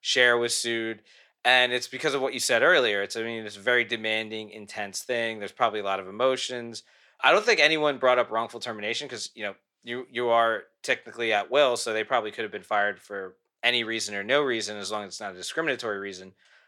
Cher was sued and it's because of what you said earlier it's i mean it's a very demanding intense thing there's probably a lot of emotions i don't think anyone brought up wrongful termination cuz you know you you are technically at will so they probably could have been fired for any reason or no reason as long as it's not a discriminatory reason